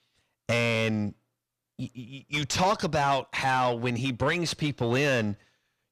and y- y- you talk about how when he brings people in